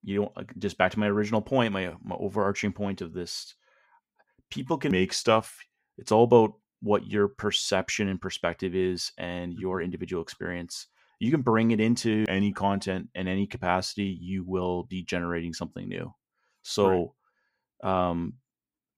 you don't, just back to my original point, my, my overarching point of this people can make stuff. It's all about what your perception and perspective is and your individual experience. You can bring it into any content and any capacity, you will be generating something new. So, right. um,